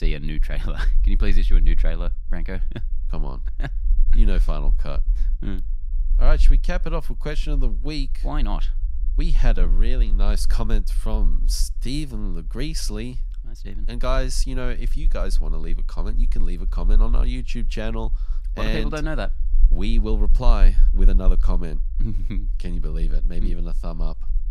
a new trailer. Can you please issue a new trailer, Franco? Come on. You know, Final Cut. Mm. All right, should we cap it off with Question of the Week? Why not? We had a really nice comment from Stephen LeGreasley. Hi, Stephen. And guys, you know, if you guys want to leave a comment, you can leave a comment on our YouTube channel. A lot of people don't know that we will reply with another comment. can you believe it? Maybe even a thumb up.